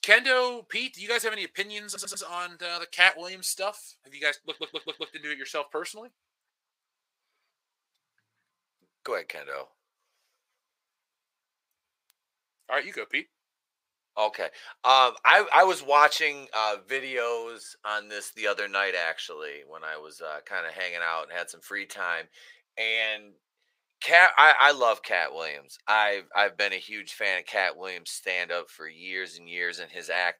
Kendo, Pete, do you guys have any opinions on uh, the Cat Williams stuff? Have you guys looked into it yourself personally? Go ahead, Kendo. All right, you go, Pete. Okay, um, I I was watching uh, videos on this the other night actually when I was uh, kind of hanging out and had some free time, and cat I, I love Cat Williams. I I've, I've been a huge fan of Cat Williams' stand up for years and years, and his